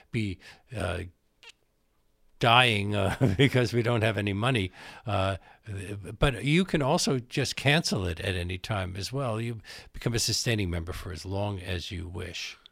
be uh, dying uh, because we don't have any money uh, but you can also just cancel it at any time as well you become a sustaining member for as long as you wish